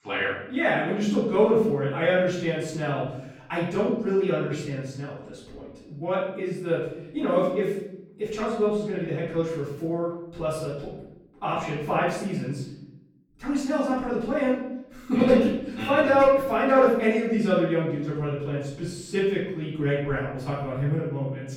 player. Yeah. When you're still going for it, I understand Snell. I don't really understand Snell at this point. What is the, you know, if, if, if Chauncey Billups is going to be the head coach for four plus a pl- option, five seasons, Tony Snell is not part of the plan. like mm-hmm. find out find out if any of these other young dudes are part of the plan specifically Greg Brown we'll talk about him in a moment